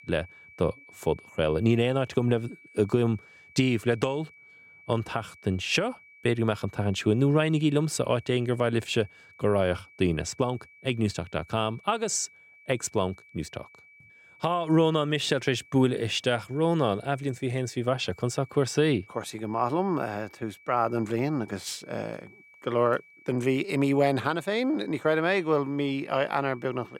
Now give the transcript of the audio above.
Le Fodd Schelder. Je bent een aardig, je bent een Ant an seo,éidir meach an tanú núranigí lum sa á d éoningar bháil lise goráocht duoine naplan agnúisteach de cam agus exagplanc nústá. Thá rónna misiste trís buúil iste Rán a bblin hí hésmhíheise chunsa chuirsa. Chsa go málum thus braad an bblion agus goir den bhí imihhain hena féim, íreide méid bhfuil mi anar bunach